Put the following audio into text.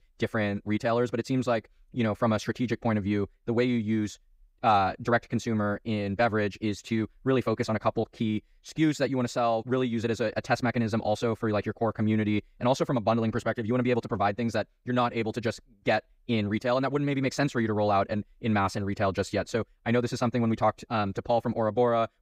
different retailers. But it seems like, you know, from a strategic point of view, the way you use uh, direct consumer in beverage is to really focus on a couple key SKUs that you want to sell. Really use it as a, a test mechanism, also for like your core community, and also from a bundling perspective, you want to be able to provide things that you're not able to just get in retail, and that wouldn't maybe make sense for you to roll out and in mass and retail just yet. So I know this is something when we talked um, to Paul from OraBora,